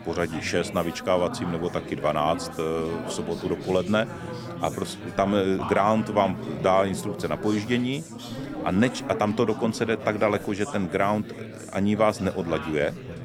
pořadí 6 na vyčkávacím, nebo taky 12 v sobotu dopoledne. A prostě tam ground vám dá instrukce na pojiždění a neč- a tam to dokonce jde tak daleko, že ten ground ani vás neodlaďuje